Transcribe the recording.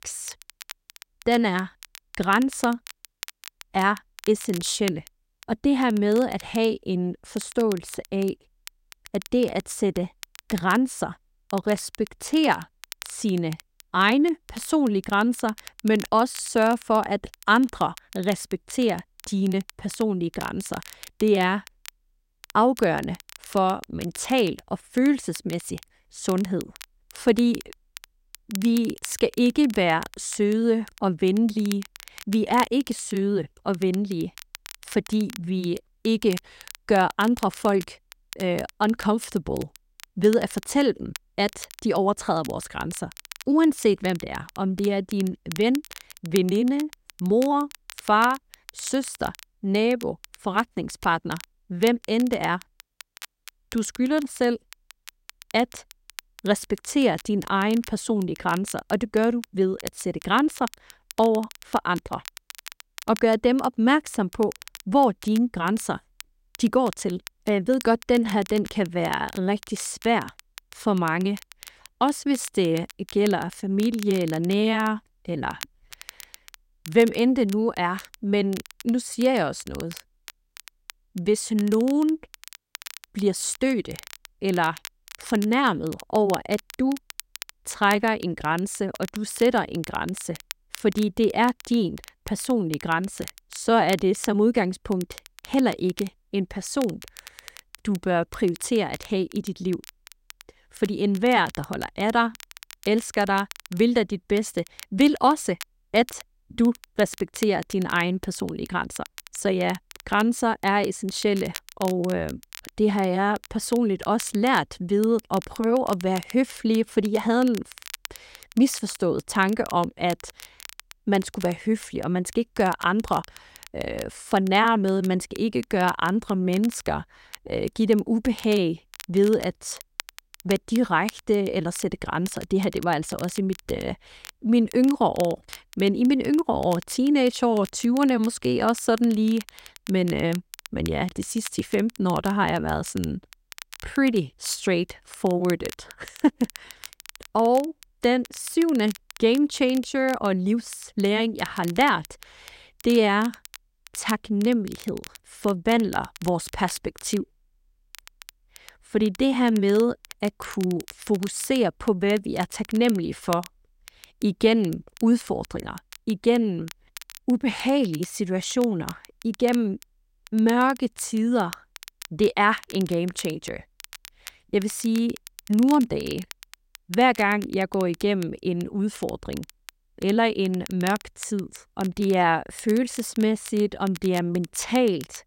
Den er, grænser er essentielle. Og det her med at have en forståelse af, at det at sætte grænser og respektere sine egne personlige grænser, men også sørge for, at andre respekterer dine personlige grænser. Det er afgørende for mental og følelsesmæssig sundhed. Fordi vi skal ikke være søde og venlige. Vi er ikke søde og venlige, fordi vi ikke gør andre folk uh, uncomfortable ved at fortælle dem, at de overtræder vores grænser, uanset hvem det er, om det er din ven, veninde, mor, far, søster, nabo, forretningspartner, hvem end det er. Du skylder dig selv, at Respekterer dine egen personlige grænser, og det gør du ved at sætte grænser over for andre og gøre dem opmærksom på hvor dine grænser de går til. Og jeg ved godt, at den her den kan være rigtig svær for mange, også hvis det gælder familie eller nære eller hvem end det nu er. Men nu siger jeg også noget. Hvis nogen bliver stødt eller fornærmet over, at du trækker en grænse, og du sætter en grænse, fordi det er din personlige grænse, så er det som udgangspunkt heller ikke en person, du bør prioritere at have i dit liv. Fordi enhver, der holder af dig, elsker dig, vil dig dit bedste, vil også, at du respekterer dine egen personlige grænser. Så ja, grænser er essentielle, og... Øh, det har jeg personligt også lært ved at prøve at være høflig. Fordi jeg havde en misforstået tanke om, at man skulle være høflig. Og man skal ikke gøre andre øh, fornærmet. Man skal ikke gøre andre mennesker, øh, give dem ubehag ved at være direkte eller sætte grænser. Det her det var altså også i mit, øh, min yngre år. Men i min yngre år, teenageår, 20'erne måske også sådan lige, men... Øh, men ja, de sidste 15 år, der har jeg været sådan pretty straight forwarded. og den syvende game changer og livslæring, jeg har lært, det er taknemmelighed forvandler vores perspektiv. Fordi det her med at kunne fokusere på, hvad vi er taknemmelige for igennem udfordringer, igennem ubehagelige situationer, igennem mørke tider, det er en game changer. Jeg vil sige, nu om dagen, hver gang jeg går igennem en udfordring, eller en mørk tid, om det er følelsesmæssigt, om det er mentalt,